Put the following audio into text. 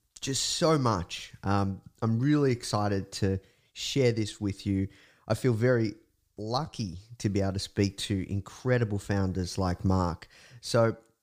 just so much. Um, I'm really excited to share this with you. I feel very lucky to be able to speak to incredible founders like Mark. So